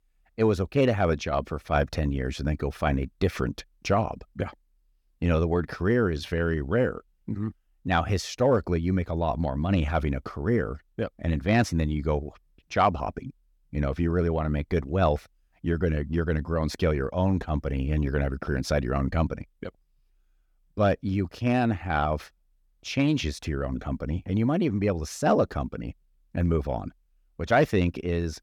It was okay to have a job for five, ten years and then go find a different job. Yeah. You know, the word career is very rare. Mm-hmm. Now, historically, you make a lot more money having a career yeah. and advancing than you go job hopping. You know, if you really want to make good wealth you're going to you're going to grow and scale your own company and you're going to have a career inside your own company. Yep. But you can have changes to your own company and you might even be able to sell a company and move on, which I think is